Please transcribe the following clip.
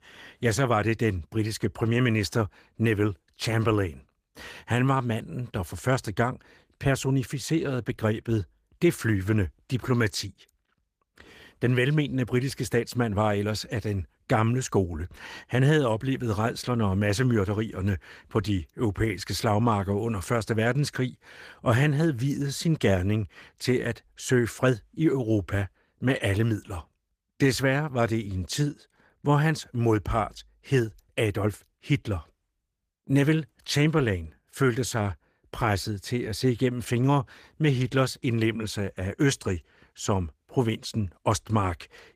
ja, så var det den britiske premierminister Neville Chamberlain. Han var manden, der for første gang personificerede begrebet det flyvende diplomati. Den velmenende britiske statsmand var ellers af den gamle skole. Han havde oplevet redslerne og massemyrderierne på de europæiske slagmarker under Første verdenskrig, og han havde videt sin gerning til at søge fred i Europa med alle midler. Desværre var det i en tid, hvor hans modpart hed Adolf Hitler. Neville Chamberlain følte sig presset til at se igennem fingre med Hitlers indlemmelse af Østrig som provinsen Ostmark